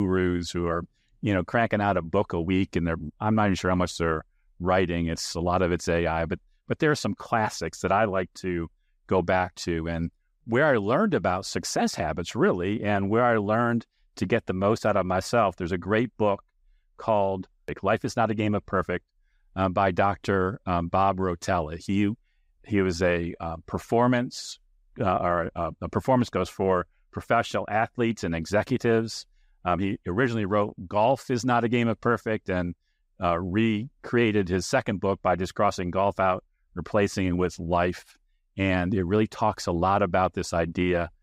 who are, you know, cranking out a book a week and they're, I'm not even sure how much they're writing. It's a lot of it's AI, but, but there are some classics that I like to go back to and where I learned about success habits really and where I learned to get the most out of myself there's a great book called life is not a game of perfect um, by dr um, bob rotella he, he was a uh, performance uh, or a, a performance goes for professional athletes and executives um, he originally wrote golf is not a game of perfect and uh, recreated his second book by just crossing golf out replacing it with life and it really talks a lot about this idea